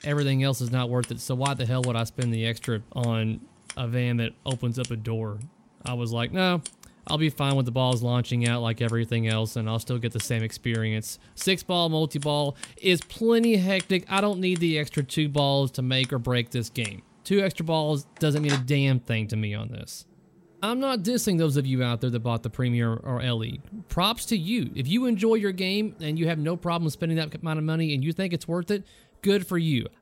everything else is not worth it. So why the hell would I spend the extra on. A van that opens up a door. I was like, no, I'll be fine with the balls launching out like everything else, and I'll still get the same experience. Six ball, multi ball is plenty hectic. I don't need the extra two balls to make or break this game. Two extra balls doesn't mean a damn thing to me on this. I'm not dissing those of you out there that bought the Premier or LE. Props to you. If you enjoy your game and you have no problem spending that amount of money and you think it's worth it, good for you.